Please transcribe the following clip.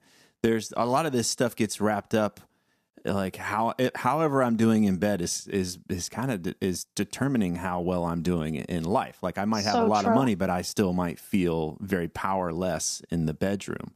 There's a lot of this stuff gets wrapped up. Like how, it, however I'm doing in bed is, is, is kind of de, is determining how well I'm doing in life. Like I might have so a lot true. of money, but I still might feel very powerless in the bedroom.